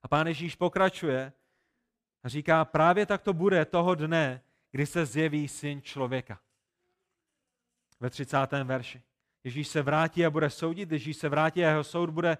A Pán Ježíš pokračuje a říká, právě tak to bude toho dne, kdy se zjeví syn člověka ve 30. verši. Ježíš se vrátí a bude soudit. Ježíš se vrátí a jeho soud bude